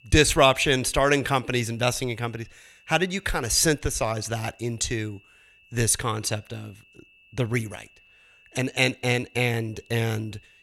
disruption, starting companies, investing in companies. How did you kind of synthesize that into this concept of the rewrite, and and and and and